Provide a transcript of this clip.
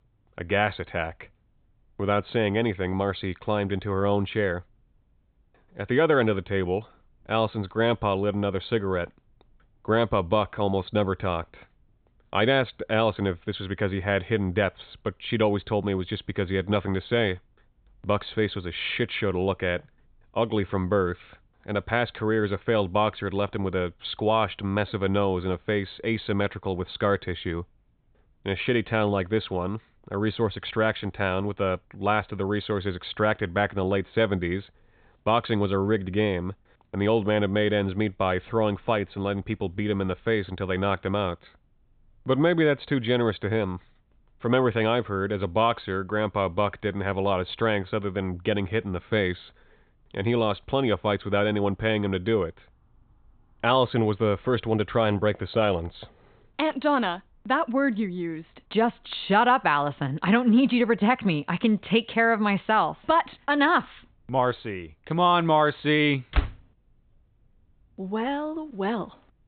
a gas attack. Without saying anything, Marcy climbed into her own chair. At the other end of the table, Allison's grandpa lit another cigarette. Grandpa Buck almost never talked. I'd asked Allison if this was because he had hidden depths, but she'd always told me it was just because he had nothing to say. Buck's face was a shit show to look at, ugly from birth. And a past career as a failed boxer had left him with a squashed mess of a nose and a face asymmetrical with scar tissue. In a shitty town like this one, a resource extraction town with the last of the resources extracted back in the late 70s, boxing was a rigged game, and the old man had made ends meet by throwing fights and letting people beat him in the face until they knocked him out. But maybe that's too generous to him. From everything I've heard, as a boxer, Grandpa Buck didn't have a lot of strengths other than getting hit in the face. And he lost plenty of fights without anyone paying him to do it. Allison was the first one to try and break the silence. Aunt Donna, that word you used. Just shut up, Allison. I don't need you to protect me. I can take care of myself. But enough! Marcy. Come on, Marcy. Well, well.